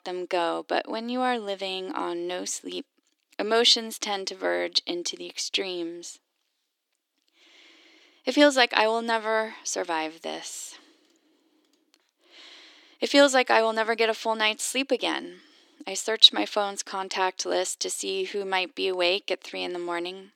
them go, but when you are living on no sleep, emotions tend to verge into the extremes. It feels like I will never survive this. It feels like I will never get a full night's sleep again. I search my phone's contact list to see who might be awake at three in the morning.